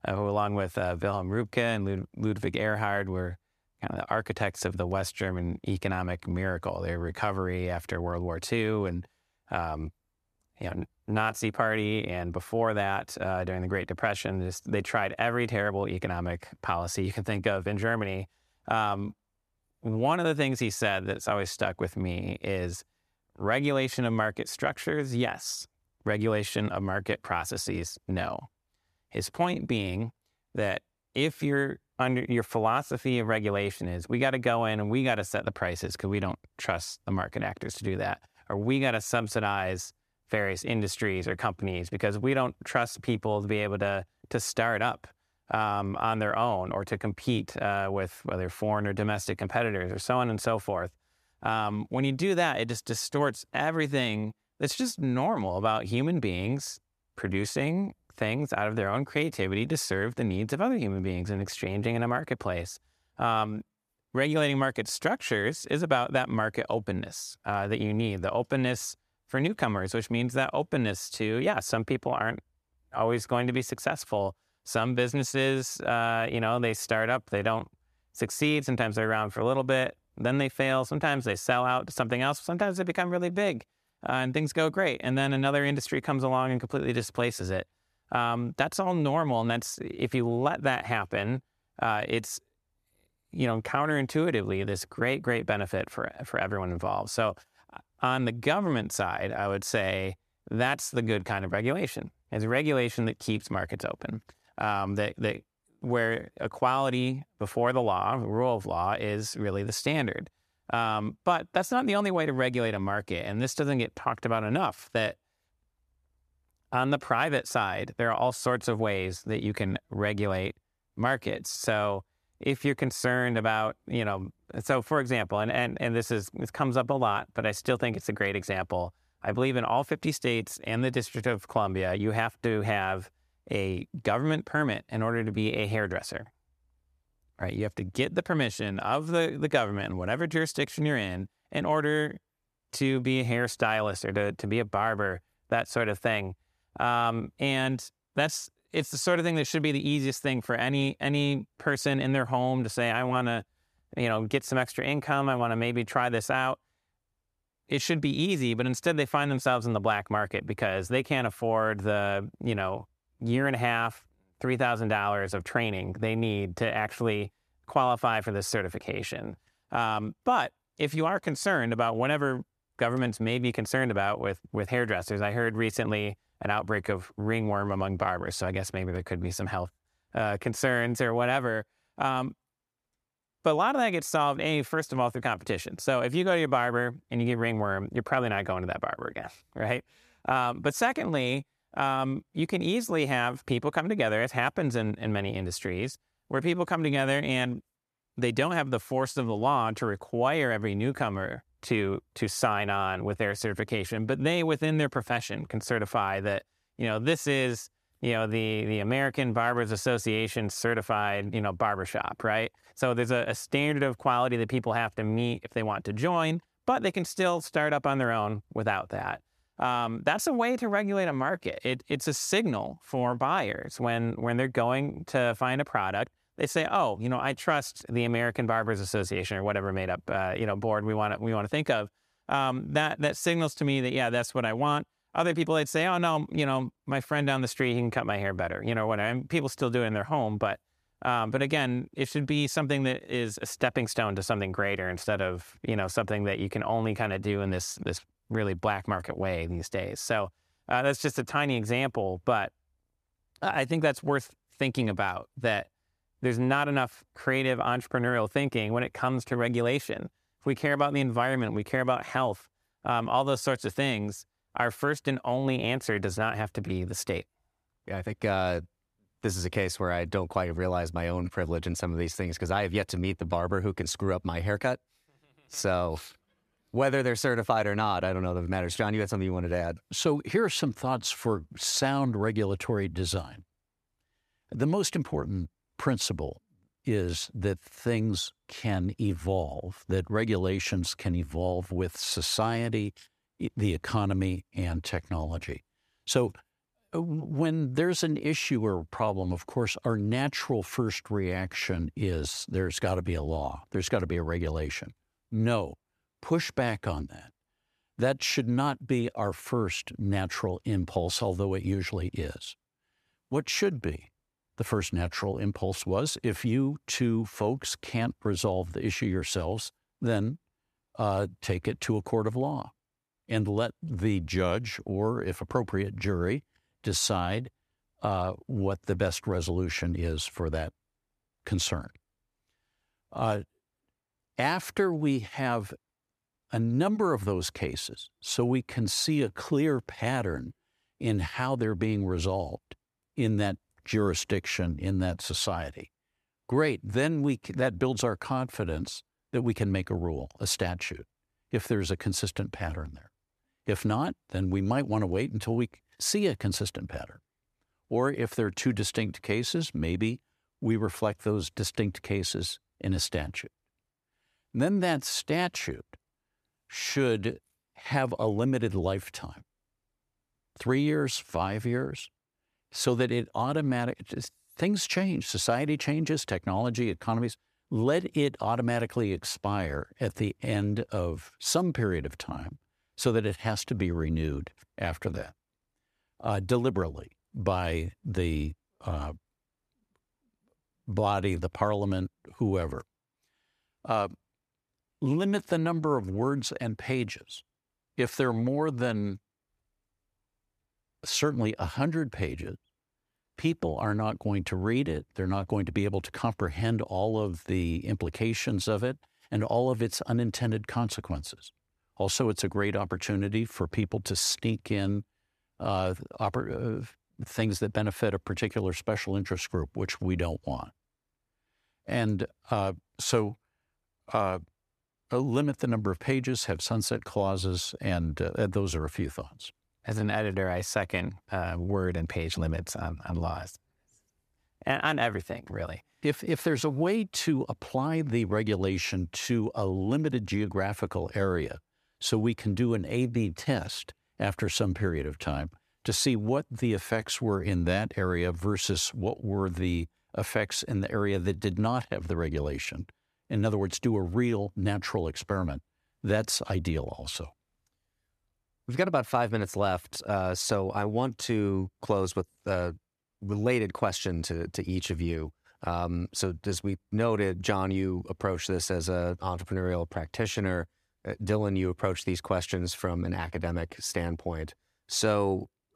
uh, who along with uh, Wilhelm Rübke and Lud- Ludwig Erhard were kind of the architects of the West German economic miracle, their recovery after World War II and um, you know Nazi Party and before that uh, during the Great Depression, just, they tried every terrible economic policy you can think of in Germany. Um, one of the things he said that's always stuck with me is regulation of market structures yes regulation of market processes no his point being that if you're under your philosophy of regulation is we got to go in and we got to set the prices because we don't trust the market actors to do that or we got to subsidize various industries or companies because we don't trust people to be able to, to start up um, on their own, or to compete uh, with whether foreign or domestic competitors, or so on and so forth. Um, when you do that, it just distorts everything that's just normal about human beings producing things out of their own creativity to serve the needs of other human beings and exchanging in a marketplace. Um, regulating market structures is about that market openness uh, that you need the openness for newcomers, which means that openness to, yeah, some people aren't always going to be successful. Some businesses, uh, you know, they start up. They don't succeed. Sometimes they're around for a little bit. Then they fail. Sometimes they sell out to something else. Sometimes they become really big, uh, and things go great. And then another industry comes along and completely displaces it. Um, that's all normal. And that's if you let that happen, uh, it's you know counterintuitively this great, great benefit for for everyone involved. So on the government side, I would say that's the good kind of regulation. It's a regulation that keeps markets open. Um, that, that where equality before the law, rule of law, is really the standard. Um, but that's not the only way to regulate a market. And this doesn't get talked about enough that on the private side, there are all sorts of ways that you can regulate markets. So if you're concerned about, you know, so for example, and, and, and this, is, this comes up a lot, but I still think it's a great example. I believe in all 50 states and the District of Columbia, you have to have. A government permit in order to be a hairdresser, All right? You have to get the permission of the, the government in whatever jurisdiction you're in in order to be a hairstylist or to, to be a barber, that sort of thing. Um, and that's it's the sort of thing that should be the easiest thing for any any person in their home to say, "I want to, you know, get some extra income. I want to maybe try this out." It should be easy, but instead they find themselves in the black market because they can't afford the, you know year and a half $3000 of training they need to actually qualify for this certification um, but if you are concerned about whatever governments may be concerned about with with hairdressers i heard recently an outbreak of ringworm among barbers so i guess maybe there could be some health uh, concerns or whatever um, but a lot of that gets solved a first of all through competition so if you go to your barber and you get ringworm you're probably not going to that barber again right um, but secondly um, you can easily have people come together, as happens in, in many industries, where people come together and they don't have the force of the law to require every newcomer to, to sign on with their certification, but they, within their profession, can certify that, you know, this is, you know, the, the American Barbers Association certified, you know, barbershop, right? So there's a, a standard of quality that people have to meet if they want to join, but they can still start up on their own without that. Um, that's a way to regulate a market. It, it's a signal for buyers when, when they're going to find a product. They say, "Oh, you know, I trust the American Barbers Association or whatever made up uh, you know board we want we want to think of." Um, that that signals to me that yeah, that's what I want. Other people they'd say, "Oh no, you know, my friend down the street he can cut my hair better." You know, whatever. And people still do it in their home, but um, but again, it should be something that is a stepping stone to something greater instead of you know something that you can only kind of do in this this. Really, black market way these days. So, uh, that's just a tiny example, but I think that's worth thinking about that there's not enough creative entrepreneurial thinking when it comes to regulation. If we care about the environment, we care about health, um, all those sorts of things, our first and only answer does not have to be the state. Yeah, I think uh, this is a case where I don't quite realize my own privilege in some of these things because I have yet to meet the barber who can screw up my haircut. So, Whether they're certified or not, I don't know that it matters. John, you had something you wanted to add. So, here are some thoughts for sound regulatory design. The most important principle is that things can evolve, that regulations can evolve with society, the economy, and technology. So, when there's an issue or a problem, of course, our natural first reaction is there's got to be a law, there's got to be a regulation. No. Push back on that. That should not be our first natural impulse, although it usually is. What should be the first natural impulse was if you two folks can't resolve the issue yourselves, then uh, take it to a court of law and let the judge or, if appropriate, jury decide uh, what the best resolution is for that concern. Uh, after we have a number of those cases, so we can see a clear pattern in how they're being resolved in that jurisdiction, in that society. Great. Then we, that builds our confidence that we can make a rule, a statute, if there's a consistent pattern there. If not, then we might want to wait until we see a consistent pattern. Or if there are two distinct cases, maybe we reflect those distinct cases in a statute. And then that statute, should have a limited lifetime, three years, five years, so that it automatically. Things change, society changes, technology, economies. Let it automatically expire at the end of some period of time so that it has to be renewed after that, uh, deliberately by the uh, body, the parliament, whoever. Uh, limit the number of words and pages if they're more than certainly a hundred pages people are not going to read it they're not going to be able to comprehend all of the implications of it and all of its unintended consequences also it's a great opportunity for people to sneak in uh, oper- uh, things that benefit a particular special interest group which we don't want and uh, so, uh, uh, limit the number of pages, have sunset clauses, and uh, those are a few thoughts. As an editor, I second uh, word and page limits on, on laws. And on everything, really. If, if there's a way to apply the regulation to a limited geographical area so we can do an A B test after some period of time to see what the effects were in that area versus what were the effects in the area that did not have the regulation. In other words, do a real natural experiment. That's ideal, also. We've got about five minutes left. Uh, so I want to close with a related question to, to each of you. Um, so, as we noted, John, you approach this as an entrepreneurial practitioner. Uh, Dylan, you approach these questions from an academic standpoint. So, uh,